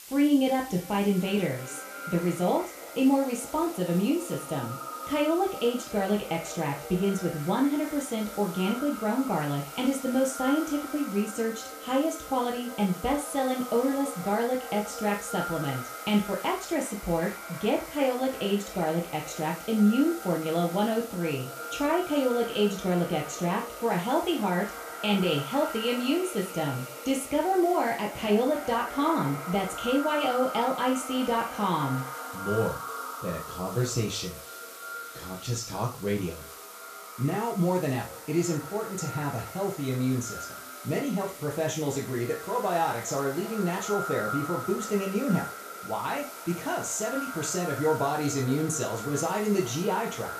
freeing it up to fight invaders. The result? A more responsive immune system kyolic aged garlic extract begins with 100% organically grown garlic and is the most scientifically researched highest quality and best selling odorless garlic extract supplement and for extra support get kyolic aged garlic extract immune formula 103 try kyolic aged garlic extract for a healthy heart and a healthy immune system discover more at kyolic.com that's k-y-o-l-i-c.com more than a conversation Conscious Talk Radio. Now more than ever, it is important to have a healthy immune system. Many health professionals agree that probiotics are a leading natural therapy for boosting immune health. Why? Because 70% of your body's immune cells reside in the GI